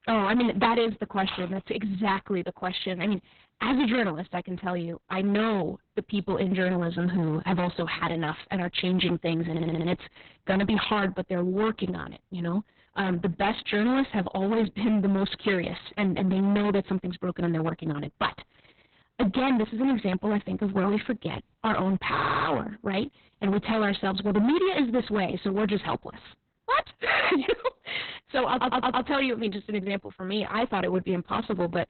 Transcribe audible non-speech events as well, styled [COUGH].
Oh, I mean, that is the question. That's exactly the question. I mean, as a journalist, I can tell you, I know the people in journalism who have also had enough and are changing things, and it's gonna be hard, but they're working on it, you know? Um, the best journalists have always been the most curious, and and they know that something's broken, and they're working on it. But again, this is an example I think of where we forget our own power, right? And we tell ourselves, "Well, the media is this way, so we're just helpless." What? [LAUGHS] you know? So I'll tell you. I mean, just an example for me. I thought it would be impossible, but